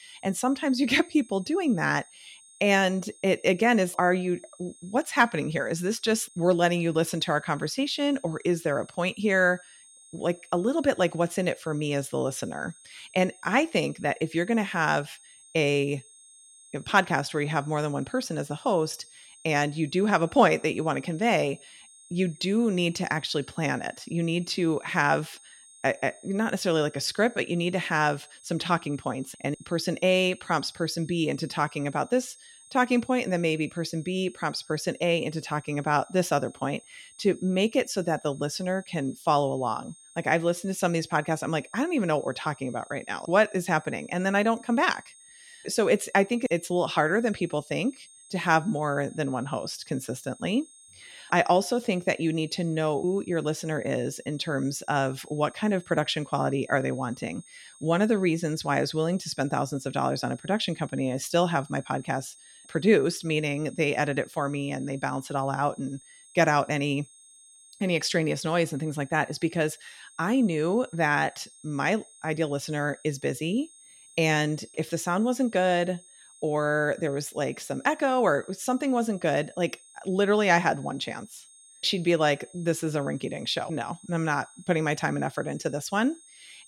And sometimes you get people doing that. And it again is, are you, what's happening here? Is this just, we're letting you listen to our conversation, or is there a point here? like a little bit like what's in it for me as the listener and i think that if you're going to have a, a podcast where you have more than one person as a host and you do have a point that you want to convey you do need to actually plan it you need to have a, a, not necessarily like a script but you need to have some talking points and person a prompts person b into talking about this Talking point, and then maybe person B prompts person A into talking about this other point to make it so that the listener can follow along. Like, I've listened to some of these podcasts, I'm like, I don't even know what we're talking about right now. What is happening? And then I don't come back. So, it's, I think it's a little harder than people think to have more than one host consistently. I also think that you need to know who your listener is in terms of what kind of production quality are they wanting. One of the reasons why I was willing to spend thousands of dollars on a production company, I still have my podcast produced, meaning they edit it for me and they balance it all out and get out any, any extraneous noise and things like that is because I knew that my ideal listener is busy. And if the sound wasn't good or there was like some echo or something wasn't good like literally i had one chance she'd be like this is a rinky-dink show no i'm not putting my time and effort into this one